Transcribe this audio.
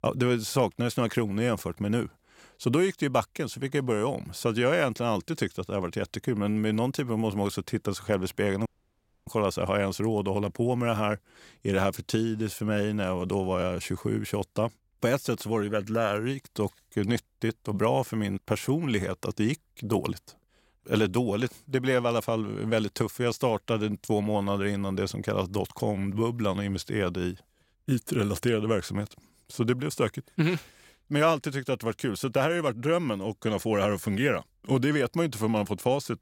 Ja, det saknades några kronor jämfört med nu. Så då gick det i backen så fick jag börja om. Så jag har egentligen alltid tyckt att det har varit jättekul. Men med någon typ av mål måste man också titta sig själv i spegeln och kolla sig jag ens råd att hålla på med det här. Är det här för tidigt för mig? Nej, och då var jag 27-28. På ett sätt så var det ju väldigt lärorikt och nyttigt och bra för min personlighet att det gick dåligt. Eller dåligt? Det blev i alla fall väldigt tufft. Jag startade två månader innan det som kallas dotcom-bubblan och investerade i it verksamhet. verksamheter. Så det blev stökigt. Mm. Men jag har alltid tyckt att det varit kul. Så det här har varit drömmen att kunna få det här att fungera. Och det vet man ju inte för man har fått facit.